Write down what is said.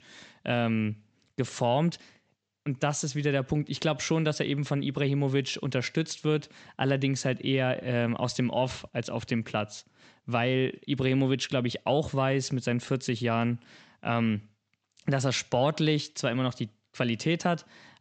geformt. Und das ist wieder der Punkt. Ich glaube schon, dass er eben von Ibrahimovic unterstützt wird, allerdings halt eher ähm, aus dem Off als auf dem Platz. Weil Ibrahimovic, glaube ich, auch weiß mit seinen 40 Jahren, ähm, dass er sportlich zwar immer noch die Qualität hat,